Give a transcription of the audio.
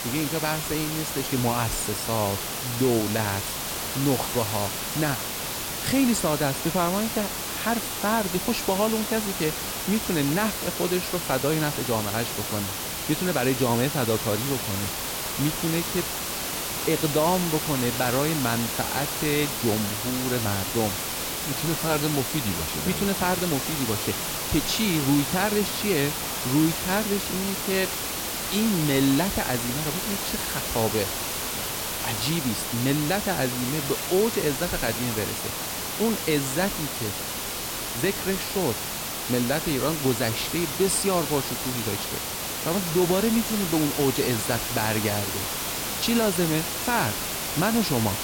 دیگه اینجا بحث این نیستش که مؤسسات دولت نخبه ها نه خیلی ساده است بفرمایید که هر فردی خوش حال اون کسی که میتونه نفع خودش رو فدای نفع جامعهش بکنه میتونه برای جامعه فداکاری بکنه میتونه که اقدام بکنه برای منفعت جمهور مردم میتونه فرد مفیدی باشه میتونه فرد داری. مفیدی باشه که چی روی کردش چیه روی کردش اینه که این ملت عظیمه رو ببینید چه خطابه عجیبیست ملت عظیمه به اوج عزت قدیمه برسه اون عزتی که ذکرش شد ملت ایران گذشته بسیار با شکوهی داشته فرماد دوباره میتونیم به اون اوج عزت برگرده چی لازمه؟ فرد من و شما اه.